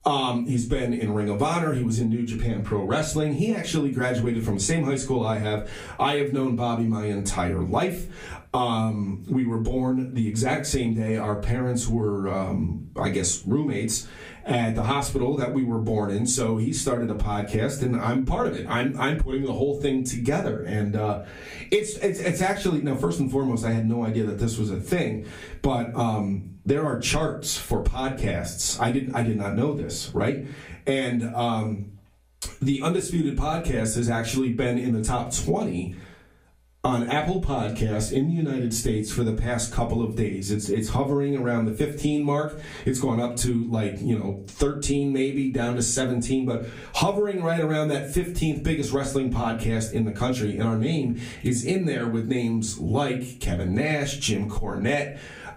Um, he's been in Ring of Honor. He was in New Japan Pro Wrestling. He actually graduated from the same high school I have. I have known Bobby my entire life. Um, we were born the exact same day. Our parents were, um, I guess, roommates. At the hospital that we were born in, so he started a podcast, and I'm part of it. I'm I'm putting the whole thing together, and uh, it's it's it's actually now first and foremost, I had no idea that this was a thing, but um, there are charts for podcasts. I did I did not know this right, and um, the undisputed podcast has actually been in the top twenty. On Apple Podcasts in the United States for the past couple of days, it's it's hovering around the fifteen mark. It's gone up to like you know thirteen, maybe down to seventeen, but hovering right around that fifteenth biggest wrestling podcast in the country. And our name is in there with names like Kevin Nash, Jim Cornette,